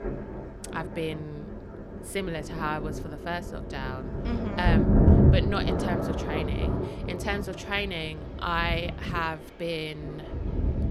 I've been similar to how I was for the first lockdown. Mm-hmm. Um, but not in terms of training. In terms of training, I have been